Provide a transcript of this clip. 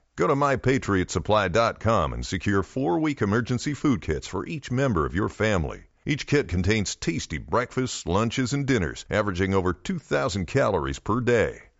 Go to MyPatriotsupply.com and secure four week emergency food kits for each member of your family. Each kit contains tasty breakfasts, lunches, and dinners, averaging over 2,000 calories per day.